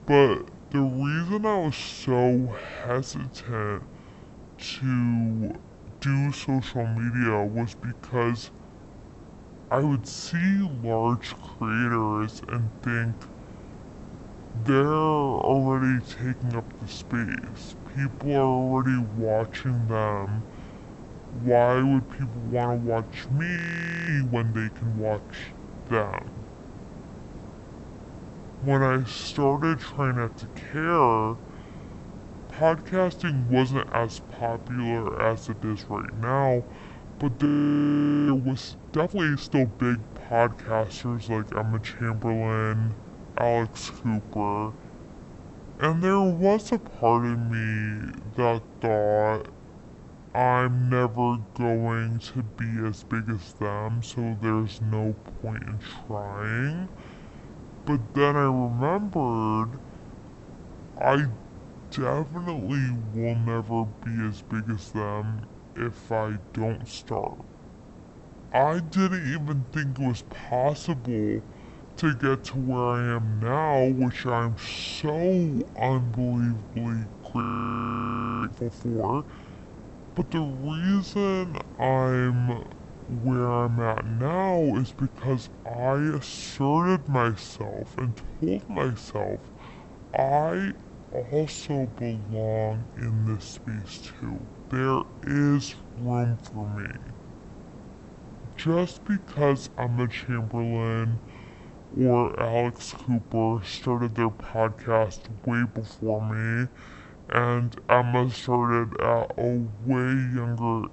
but the reason I was so hesitant to do social media was because I would see large creators and think they're already taking up the space. People are already watching them. Why would people want to watch me when they can watch them? When I started trying not to care, Podcasting wasn't as popular as it is right now, but there was definitely still big podcasters like Emma Chamberlain, Alex Cooper. And there was a part of me that thought, I'm never going to be as big as them. So there's no point in trying. But then I remembered, I definitely will never be as big as them if I don't start. I didn't even think it was possible to get to where I am now, which I'm so unbelievably grateful for. But the reason I'm where I'm at now is because I asserted myself and told myself I also belong in this space too. There is room for me. Just because Emma Chamberlain or Alex Cooper started their podcast way before me and Emma started at a way younger